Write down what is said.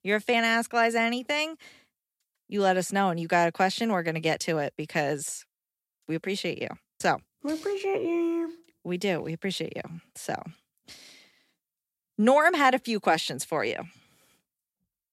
you're a fan of ask Eliza anything. You let us know and you got a question, we're gonna get to it because we appreciate you. So we appreciate you. We do, we appreciate you. So Norm had a few questions for you.